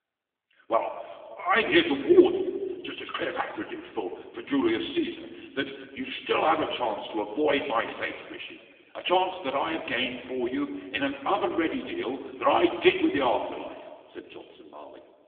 Well, I'm here to warn you, just as Cleopatra did for, for Julius Caesar, that you still have a chance to avoid my fate, Rishi. A chance that I have gained for you in an oven ready deal that I did with the afterlife, said Johnson Marley.